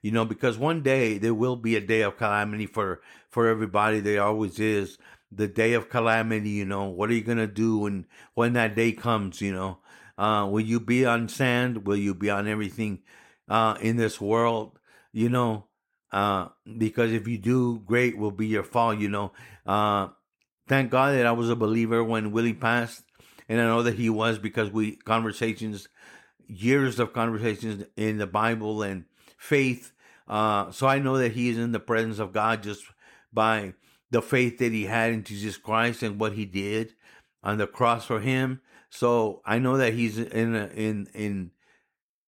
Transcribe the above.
you know, because one day there will be a day of calamity for, for everybody. There always is the day of calamity, you know, what are you going to do? when when that day comes, you know, uh, will you be on sand? Will you be on everything, uh, in this world, you know? Uh, because if you do great will be your fall, you know, uh, thank God that I was a believer when Willie passed. And I know that he was because we conversations, years of conversations in the Bible and faith. Uh, so I know that he is in the presence of God just by the faith that he had in Jesus Christ and what he did on the cross for him. So I know that he's in, in, in,